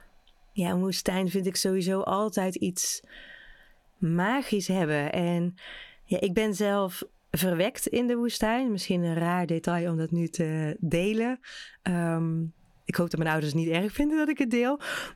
Ja, een woestijn vind ik sowieso altijd iets magisch hebben. En ja, ik ben zelf. Verwekt in de woestijn. Misschien een raar detail om dat nu te delen. Um, ik hoop dat mijn ouders niet erg vinden dat ik het deel.